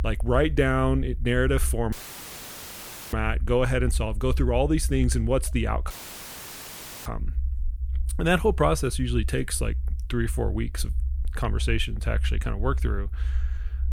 Like write down narrative format. Go ahead and solve. Go through all these things, and what's the outcome? And that whole process usually takes like three or four weeks of conversation to actually kind of work through.